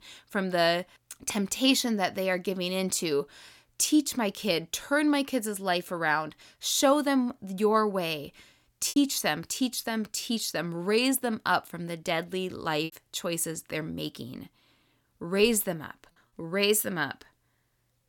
from the Temptation that they are giving into. Teach my kid, turn my kids' life around, show them your way. Teach them, teach them, teach them, raise them up from the deadly life choices they're making. Raise them up, raise them up,